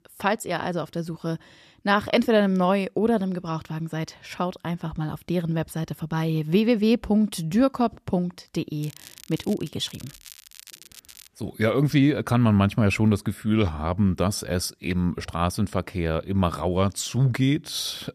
Falls ihr also auf der Suche nach entweder einem Neu- oder einem Gebrauchtwagen seid, schaut einfach mal auf deren Webseite vorbei: de mit UI geschrieben. So, ja, irgendwie kann man manchmal schon das Gefühl haben, dass es im Straßenverkehr immer rauer zugeht,